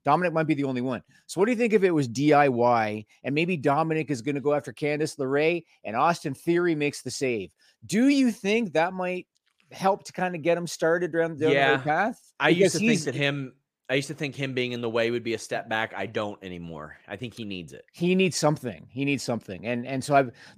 Dominic might be the only one. So, what do you think if it was DIY and maybe Dominic is gonna go after Candice LeRae and Austin Theory makes the save? Do you think that might? Help to kind of get him started around the yeah. other path. Because I used to think that him, I used to think him being in the way would be a step back. I don't anymore. I think he needs it. He needs something. He needs something. And and so I've